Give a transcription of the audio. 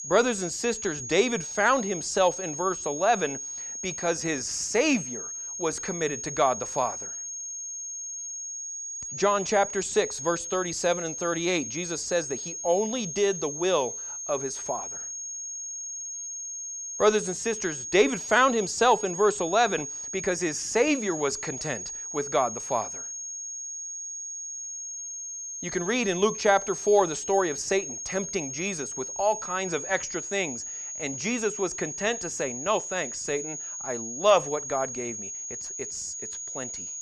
Brothers and sisters, David found himself in verse 11 because his Savior was committed to God the Father. John chapter 6, verse 37 and 38, Jesus says that he only did the will of his Father. Brothers and sisters, David found himself in verse 11 because his Savior was content with God the Father. You can read in Luke chapter 4 the story of Satan tempting Jesus with all kinds of extra things. And Jesus was content to say, No thanks, Satan. I love what God gave me, it's, it's, it's plenty.